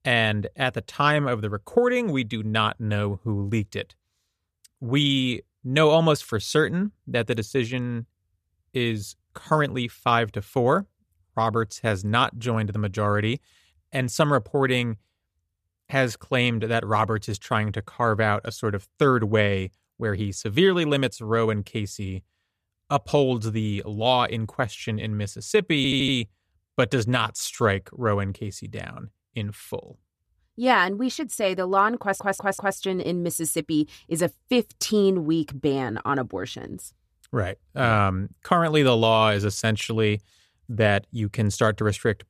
And at the time of the recording, we do not know who leaked it. We know almost for certain that the decision is currently five to four. Roberts has not joined the majority, and some reporting has claimed that Roberts is trying to carve out a sort of third way. Where he severely limits Roe and Casey, upholds the law in question in Mississippi, but does not strike Roe and Casey down in full. Yeah, and we should say the law in question in Mississippi is a 15 week ban on abortions. Right. Um, currently, the law is essentially that you can start to restrict